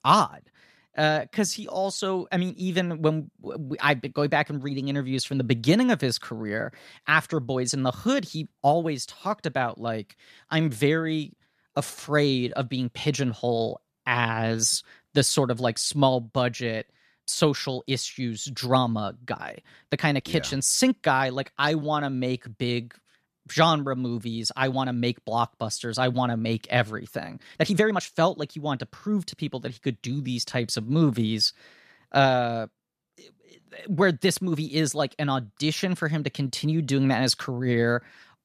odd. Because uh, he also, I mean, even when I'm going back and reading interviews from the beginning of his career, after Boys in the Hood, he always talked about like, I'm very afraid of being pigeonhole as the sort of like small budget social issues drama guy, the kind of kitchen yeah. sink guy, like I want to make big genre movies, I want to make blockbusters, I want to make everything. That he very much felt like he wanted to prove to people that he could do these types of movies, uh where this movie is like an audition for him to continue doing that in his career.